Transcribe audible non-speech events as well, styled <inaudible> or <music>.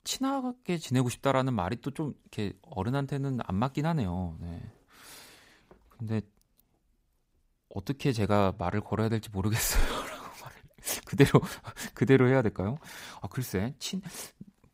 친하게 지내고 싶다라는 말이 또 좀, 이렇게, 어른한테는 안 맞긴 하네요, 네. 근데, 어떻게 제가 말을 걸어야 될지 모르겠어요, <laughs> 라고 말을, 그대로, <laughs> 그대로 해야 될까요? 아, 글쎄, 친,